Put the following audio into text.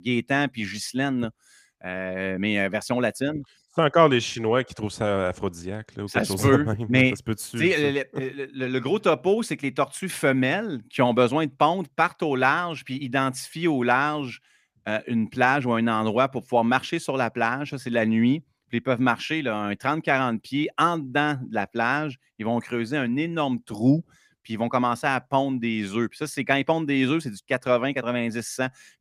Gaétan puis Ghislaine, euh, mais version latine. C'est encore les Chinois qui trouvent ça aphrodisiaque. Ça, ça, ça, ça se peut, mais le, le, le, le gros topo, c'est que les tortues femelles qui ont besoin de pondre partent au large puis identifient au large euh, une plage ou un endroit pour pouvoir marcher sur la plage. Ça, c'est de la nuit. Puis, ils peuvent marcher à 30-40 pieds en dedans de la plage. Ils vont creuser un énorme trou puis ils vont commencer à pondre des œufs. Puis ça, c'est quand ils pondent des œufs, c'est du 80 90 100